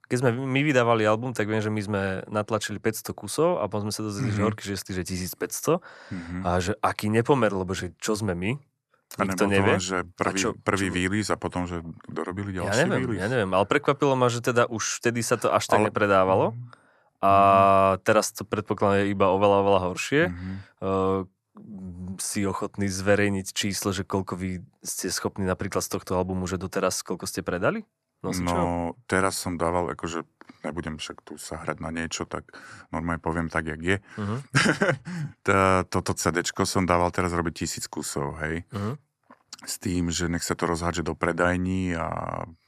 Keď sme my vydávali album, tak viem, že my sme natlačili 500 kusov a potom sme sa dozvedeli, mm-hmm. že horký, že jestli, že 1500. Mm-hmm. A že aký nepomer, lebo že, čo sme my, nikto a to nevie. A to to, že prvý, prvý výlis a potom, že dorobili ďalší Ja neviem, výliz. ja neviem. Ale prekvapilo ma, že teda už vtedy sa to až tak ale... nepredávalo. A teraz to predpokladám je iba oveľa, oveľa horšie. Mm-hmm. Uh, si ochotný zverejniť číslo, že koľko vy ste schopní napríklad z tohto albumu, že doteraz, koľko ste predali? Nosiča. No teraz som dával, akože nebudem však tu sa hrať na niečo, tak normálne poviem tak, jak je. Uh-huh. <t- t- t- toto cd som dával teraz robiť tisíc kusov, hej. Uh-huh. S tým, že nech sa to rozhádže do predajní a